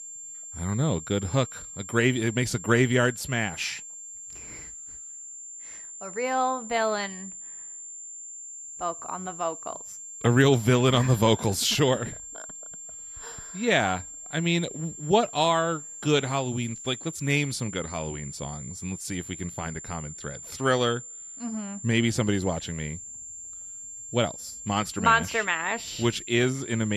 I don't know, a good hook. A grave it makes a graveyard smash. A real villain book on the vocals. A real villain on the vocals, sure. Yeah. I mean, what are good Halloween? Like, let's name some good Halloween songs, and let's see if we can find a common thread. Thriller, mm-hmm. maybe somebody's watching me. What else? Monster Mash. Monster Mash, which is in a